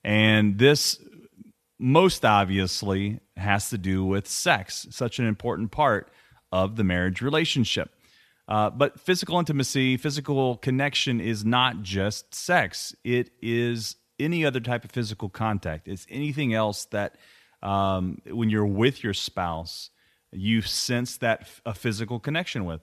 And this most obviously. Has to do with sex, such an important part of the marriage relationship. Uh, but physical intimacy, physical connection is not just sex, it is any other type of physical contact. It's anything else that um, when you're with your spouse, you sense that a physical connection